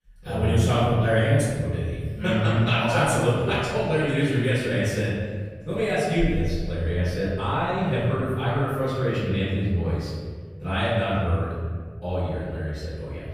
Ooh. when he was talking with Larry Hanskin. Oh, did he? Mm-hmm. oh, I t- absolutely. I told Larry in the newsroom yesterday. I said. Let me ask you this, Larry. I said I have heard a, I heard a frustration in Anthony's voice that I have not heard all year. And Larry said, "Oh yeah,